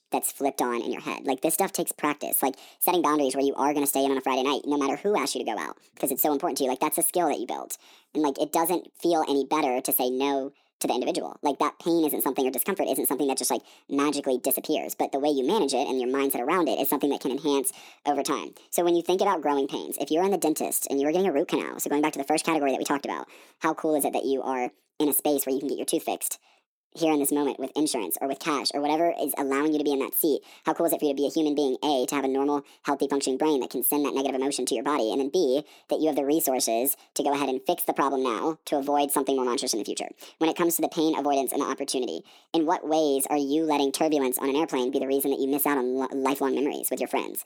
that's flipped on in your head. Like this stuff takes practice, like setting boundaries where you are going to stay in on a Friday night, no matter who asks you to go out, because it's so important to you. Like that's a skill that you build. And like it doesn't feel any better to say no to the individual like that pain isn't something or discomfort isn't something that just like magically disappears but the way you manage it and your mindset around it is something that can enhance over time so when you think about growing pains if you are in the dentist and you are getting a root canal so going back to the first category that we talked about how cool is it that you are in a space where you can get your tooth fixed Here in this moment, with insurance or with cash or whatever is allowing you to be in that seat, how cool is it for you to be a human being? A, to have a normal, healthy, functioning brain that can send that negative emotion to your body, and then B, that you have the resources to go ahead and fix the problem now to avoid something more monstrous in the future. When it comes to the pain avoidance and the opportunity, in what ways are you letting turbulence on an airplane be the reason that you miss out on lifelong memories with your friends?